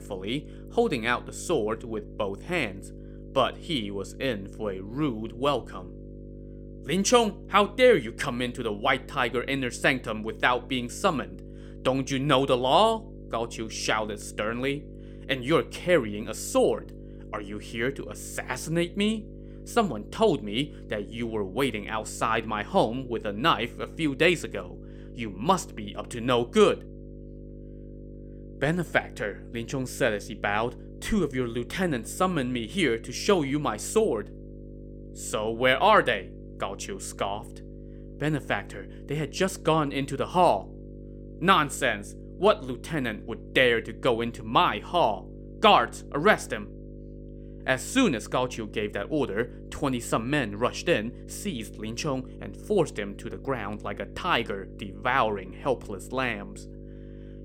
holding out the sword with both hands. But he was in for a rude welcome. Lin Chong, how dare you come into the White Tiger Inner Sanctum without being summoned? Don't you know the law? Gao Qiu shouted sternly, and you're carrying a sword. Are you here to assassinate me? Someone told me that you were waiting outside my home with a knife a few days ago. You must be up to no good. Benefactor, Lin Chong said as he bowed. Two of your lieutenants summoned me here to show you my sword. So where are they? Gao Qiu scoffed. Benefactor, they had just gone into the hall. Nonsense! What lieutenant would dare to go into my hall? Guards, arrest him! As soon as Gao Qiu gave that order, twenty some men rushed in, seized Lin Chong and forced him to the ground like a tiger devouring helpless lambs.